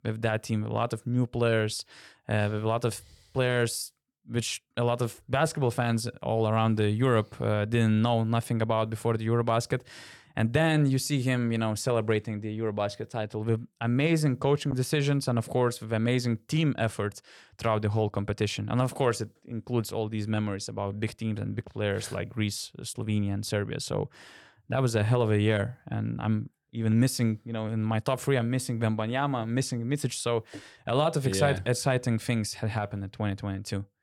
with that team with a lot of new players uh, with a lot of players which a lot of basketball fans all around the Europe uh, didn't know nothing about before the Eurobasket. And then you see him, you know, celebrating the Eurobasket title with amazing coaching decisions and, of course, with amazing team efforts throughout the whole competition. And, of course, it includes all these memories about big teams and big players like Greece, Slovenia, and Serbia. So that was a hell of a year. And I'm even missing, you know, in my top three, I'm missing Ben Bonjama, I'm missing Mitic. So a lot of excite- yeah. exciting things had happened in 2022.